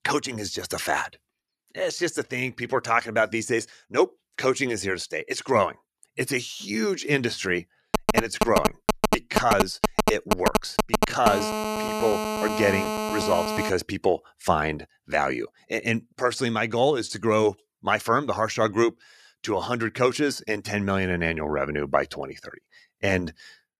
Coaching is just a fad. It's just a thing people are talking about these days. Nope, coaching is here to stay. It's growing. It's a huge industry and it's growing because it works, because people are getting results, because people find value. And, and personally, my goal is to grow my firm, the Harshaw Group, to 100 coaches and 10 million in annual revenue by